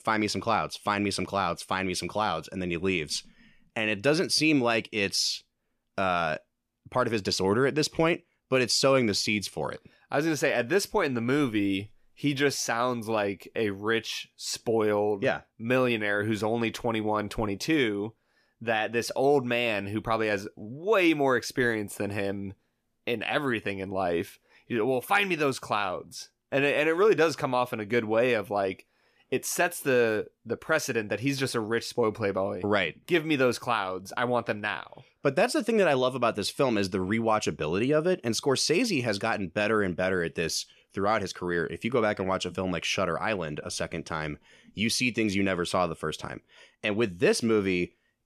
find me some clouds, find me some clouds, find me some clouds. And then he leaves. And it doesn't seem like it's uh, part of his disorder at this point, but it's sowing the seeds for it. I was going to say, at this point in the movie, he just sounds like a rich, spoiled yeah. millionaire who's only 21, 22, that this old man who probably has way more experience than him. In everything in life, you know, well, find me those clouds, and it, and it really does come off in a good way. Of like, it sets the the precedent that he's just a rich, spoiled playboy, right? Give me those clouds, I want them now. But that's the thing that I love about this film is the rewatchability of it. And Scorsese has gotten better and better at this throughout his career. If you go back and watch a film like Shutter Island a second time, you see things you never saw the first time. And with this movie.